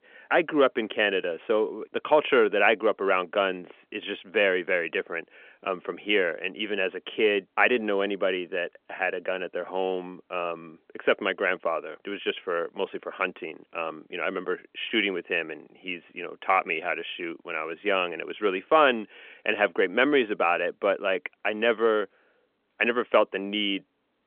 I grew up in Canada, so the culture that I grew up around guns is just very very different um, from here. And even as a kid, I didn't know anybody that had a gun at their home um, except my grandfather. It was just for mostly for hunting. Um, you know, I remember shooting with him, and he's you know taught me how to shoot when I was young, and it was really fun and have great memories about it. But like, I never I never felt the need.